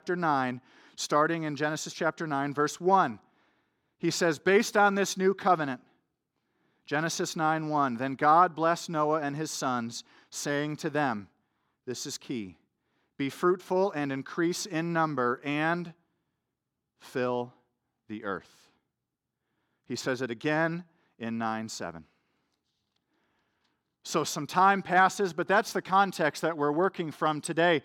9, starting in Genesis chapter 9, verse 1. He says based on this new covenant Genesis 9:1 then God blessed Noah and his sons saying to them this is key be fruitful and increase in number and fill the earth He says it again in 9:7 So some time passes but that's the context that we're working from today